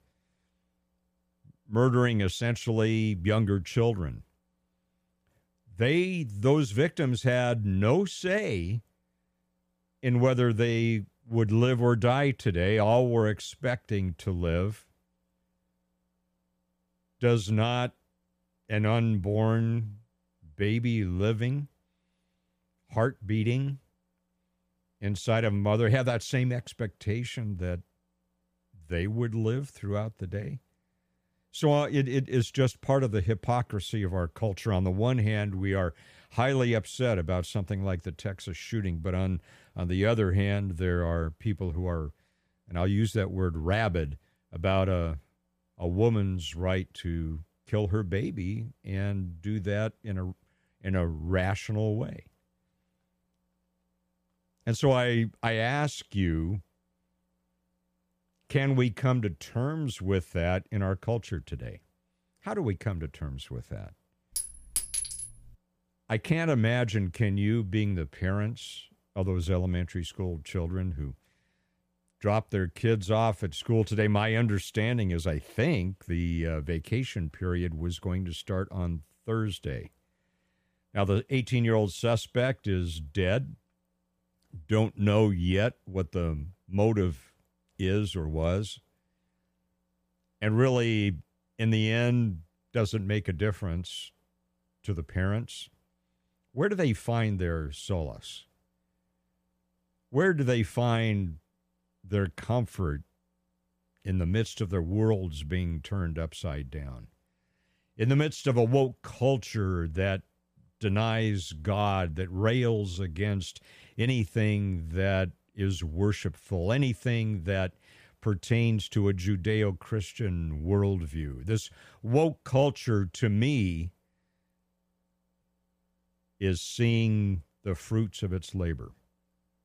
murdering essentially younger children. They, those victims had no say in whether they would live or die today all we're expecting to live does not an unborn baby living heart beating inside a mother have that same expectation that they would live throughout the day so uh, it, it is just part of the hypocrisy of our culture on the one hand we are highly upset about something like the Texas shooting but on, on the other hand there are people who are and I'll use that word rabid about a a woman's right to kill her baby and do that in a in a rational way. And so I, I ask you can we come to terms with that in our culture today? How do we come to terms with that? I can't imagine, can you, being the parents of those elementary school children who dropped their kids off at school today? My understanding is I think the uh, vacation period was going to start on Thursday. Now, the 18 year old suspect is dead. Don't know yet what the motive is. Is or was, and really in the end doesn't make a difference to the parents. Where do they find their solace? Where do they find their comfort in the midst of their worlds being turned upside down? In the midst of a woke culture that denies God, that rails against anything that. Is worshipful, anything that pertains to a Judeo Christian worldview. This woke culture, to me, is seeing the fruits of its labor.